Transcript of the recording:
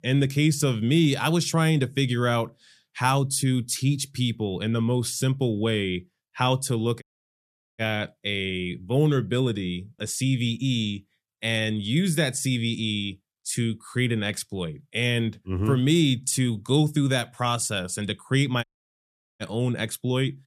in the case of me i was trying to figure out how to teach people in the most simple way how to look at a vulnerability, a CVE, and use that CVE to create an exploit. And mm-hmm. for me to go through that process and to create my own exploit,